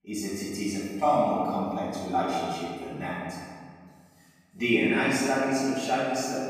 is that it is a far more complex relationship than that. DNA studies have shown us that